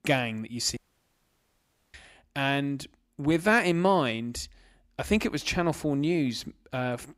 gang that you see And with that in mind, i think it was channel 4 news uh,